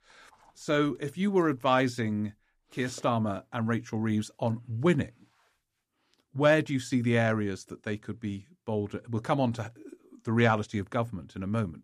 So if you were advising, Keir Starmer and Rachel Reeves on winning. Where do you see the areas that they could be bolder? We'll come on to the reality of government in a